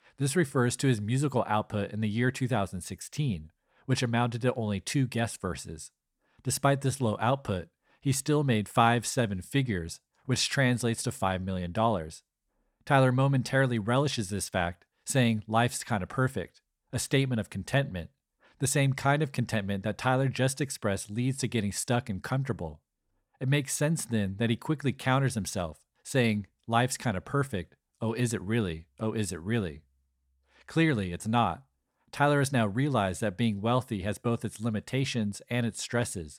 This refers to his musical output in the year 2016, which amounted to only two guest verses. Despite this low output, he still made five seven figures, which translates to $5 million. Tyler momentarily relishes this fact, saying, Life's kind of perfect, a statement of contentment. The same kind of contentment that Tyler just expressed leads to getting stuck and comfortable. It makes sense then that he quickly counters himself, saying, Life's kind of perfect. Oh, is it really? Oh, is it really? Clearly, it's not. Tyler has now realized that being wealthy has both its limitations and its stresses.